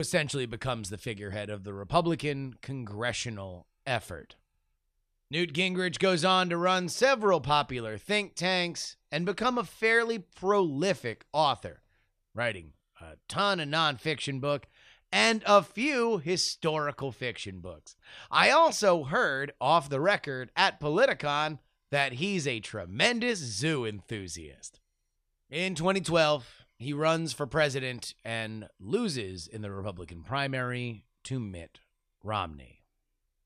essentially becomes the figurehead of the Republican congressional effort? Newt Gingrich goes on to run several popular think tanks and become a fairly prolific author, writing a ton of nonfiction book and a few historical fiction books. I also heard off the record at Politicon that he's a tremendous zoo enthusiast. In 2012. He runs for president and loses in the Republican primary to Mitt Romney.